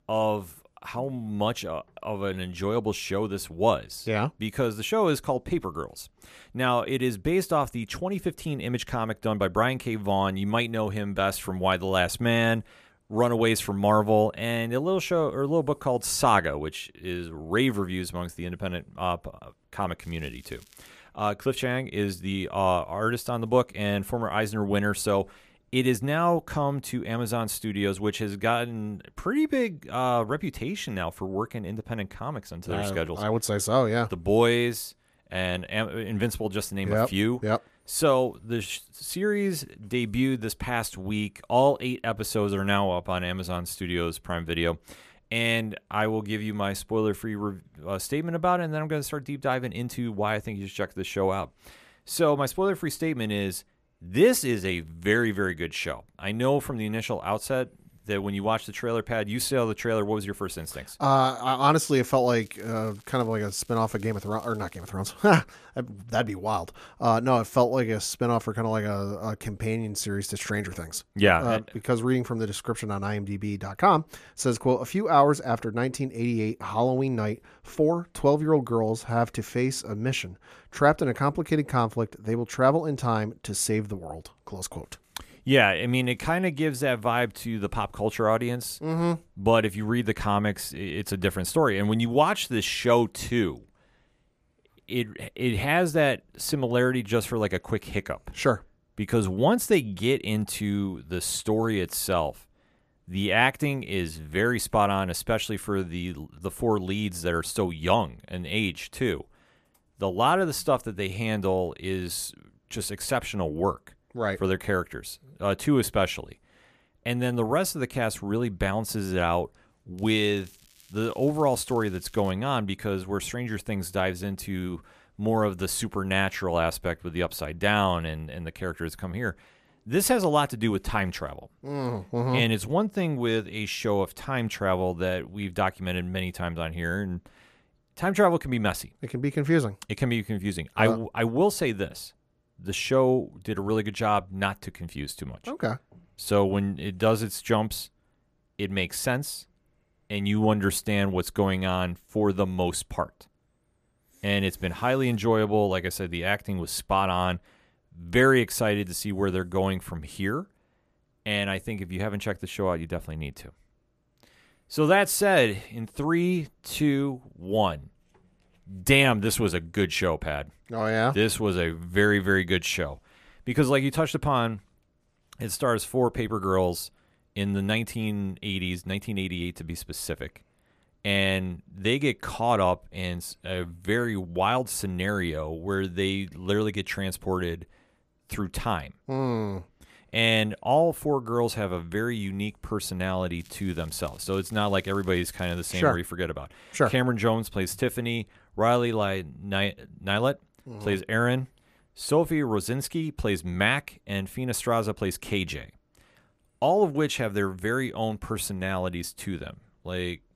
of how much of an enjoyable show this was. Yeah. Because the show is called Paper Girls. Now, it is based off the 2015 image comic done by Brian K. Vaughn. You might know him best from Why the Last Man. Runaways from Marvel and a little show or a little book called Saga, which is rave reviews amongst the independent uh, comic community, too. Uh, Cliff Chang is the uh, artist on the book and former Eisner winner, so it has now come to Amazon Studios, which has gotten pretty big uh, reputation now for working independent comics onto their uh, schedules. I would say so, yeah. The Boys and Am- Invincible, just to name yep, a few. Yep. So, the sh- series debuted this past week. All eight episodes are now up on Amazon Studios Prime Video. And I will give you my spoiler free re- uh, statement about it. And then I'm going to start deep diving into why I think you should check this show out. So, my spoiler free statement is this is a very, very good show. I know from the initial outset, that when you watch the trailer, Pad, you saw the trailer, what was your first instincts? Uh, honestly, it felt like uh, kind of like a spin-off of Game of Thrones. Or not Game of Thrones. That'd be wild. Uh, no, it felt like a spinoff or kind of like a, a companion series to Stranger Things. Yeah. Uh, I- because reading from the description on imdb.com, says, quote, a few hours after 1988 Halloween night, four 12-year-old girls have to face a mission. Trapped in a complicated conflict, they will travel in time to save the world. Close quote. Yeah, I mean, it kind of gives that vibe to the pop culture audience. Mm-hmm. But if you read the comics, it's a different story. And when you watch this show too, it it has that similarity just for like a quick hiccup. Sure. Because once they get into the story itself, the acting is very spot on, especially for the the four leads that are so young and age too. The a lot of the stuff that they handle is just exceptional work. Right. For their characters, uh, two especially. And then the rest of the cast really balances it out with the overall story that's going on because where Stranger Things dives into more of the supernatural aspect with the upside down and, and the characters come here, this has a lot to do with time travel. Mm-hmm. And it's one thing with a show of time travel that we've documented many times on here, and time travel can be messy. It can be confusing. It can be confusing. Uh-huh. I, I will say this. The show did a really good job not to confuse too much. Okay. So, when it does its jumps, it makes sense and you understand what's going on for the most part. And it's been highly enjoyable. Like I said, the acting was spot on. Very excited to see where they're going from here. And I think if you haven't checked the show out, you definitely need to. So, that said, in three, two, one. Damn, this was a good show, Pad. Oh, yeah? This was a very, very good show. Because, like you touched upon, it stars four paper girls in the 1980s, 1988 to be specific. And they get caught up in a very wild scenario where they literally get transported through time. Mm. And all four girls have a very unique personality to themselves. So it's not like everybody's kind of the same sure. or you forget about Sure. Cameron Jones plays Tiffany. Riley Ly- Nilet Ny- mm-hmm. plays Aaron. Sophie Rosinski plays Mac. And Fina Straza plays KJ. All of which have their very own personalities to them. Like,